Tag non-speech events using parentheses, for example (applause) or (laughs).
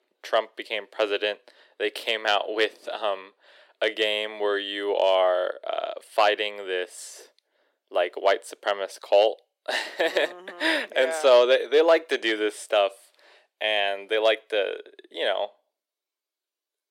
Trump became president they came out with um a game where you are uh fighting this like white supremacist cult (laughs) mm-hmm. yeah. And so they, they like to do this stuff and they like to you know